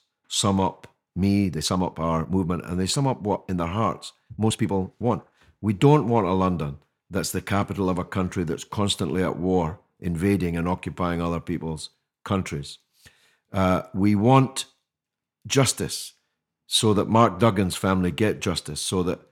sum up me, they sum up our movement, and they sum up what, in their hearts, most people want. We don't want a London that's the capital of a country that's constantly at war, invading and occupying other people's countries. Uh, we want justice so that Mark Duggan's family get justice, so that